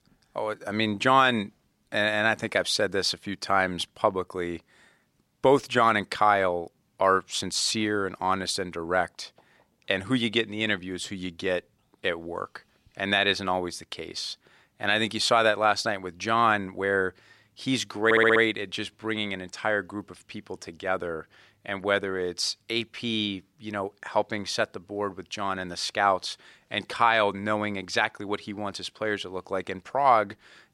Oh, I mean, John, and I think I've said this a few times publicly both John and Kyle are sincere and honest and direct. And who you get in the interview is who you get at work. And that isn't always the case. And I think you saw that last night with John where he's great at just bringing an entire group of people together and whether it's AP, you know, helping set the board with John and the scouts and Kyle knowing exactly what he wants his players to look like in Prague,